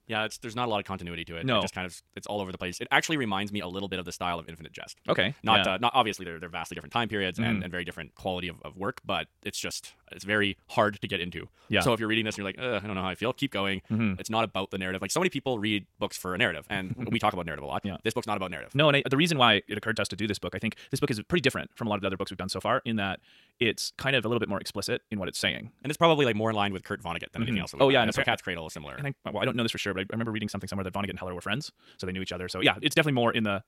Yeah, it's there's not a lot of continuity to it. No, it just kind of. It's all over the place. It actually reminds me a little bit of the style of Infinite Jest. Okay, not yeah. uh, not obviously they're they're vastly different time periods mm. and, and very different quality of of work. But it's just it's very hard to get into. Yeah. So if you're reading this and you're like, I don't know how I feel. Keep going. Mm-hmm. It's not about the narrative. Like so many people read. Books for a narrative, and we talk about narrative a lot. Yeah, this book's not about narrative, no. And I, the reason why it occurred to us to do this book, I think this book is pretty different from a lot of the other books we've done so far in that it's kind of a little bit more explicit in what it's saying, and it's probably like more in line with Kurt Vonnegut than mm-hmm. anything else. That we've oh, done. yeah, and, and so per- Cat's Cradle is similar. And I, well, I don't know this for sure, but I, I remember reading something somewhere that Vonnegut and Heller were friends. So they knew each other. So, yeah, it's definitely more in the